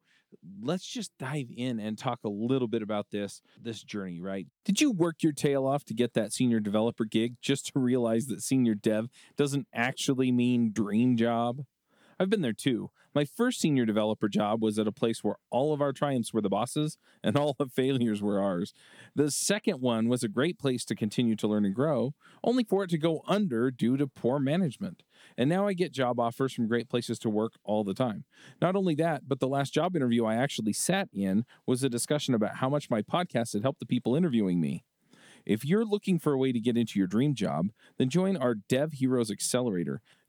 let's just dive in and talk a little bit about this this journey right did you work your tail off to get that senior developer gig just to realize that senior dev doesn't actually mean dream job I've been there too. My first senior developer job was at a place where all of our triumphs were the bosses and all the failures were ours. The second one was a great place to continue to learn and grow, only for it to go under due to poor management. And now I get job offers from great places to work all the time. Not only that, but the last job interview I actually sat in was a discussion about how much my podcast had helped the people interviewing me. If you're looking for a way to get into your dream job, then join our Dev Heroes Accelerator.